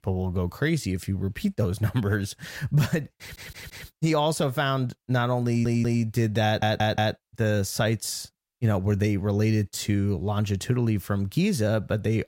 will go crazy if you repeat those numbers. But he also found not only did that the sites, you know, were they related to longitudinally from Giza, but they